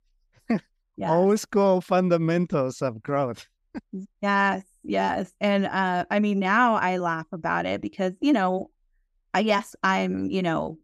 yes. always go fundamentals of growth. yes, yes. And uh, I mean, now I laugh about it because, you know, I guess I'm, you know,